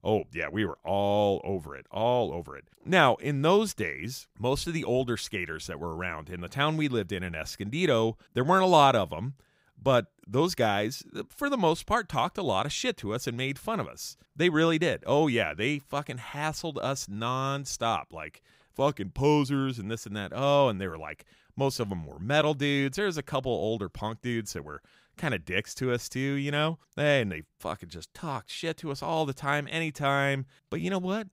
Oh, yeah, we were all over it. All over it. Now, in those days, most of the older skaters that were around in the town we lived in in Escondido, there weren't a lot of them, but those guys, for the most part, talked a lot of shit to us and made fun of us. They really did. Oh, yeah, they fucking hassled us nonstop, like fucking posers and this and that. Oh, and they were like, most of them were metal dudes. There's a couple older punk dudes that were. Kind of dicks to us too, you know? And they fucking just talk shit to us all the time, anytime. But you know what?